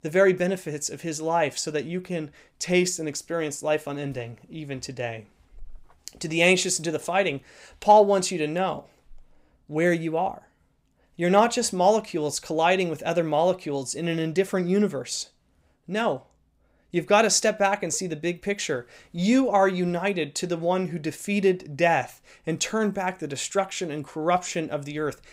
the very benefits of his life so that you can taste and experience life unending even today. To the anxious and to the fighting, Paul wants you to know where you are. You're not just molecules colliding with other molecules in an indifferent universe. No. You've got to step back and see the big picture. You are united to the one who defeated death and turned back the destruction and corruption of the earth.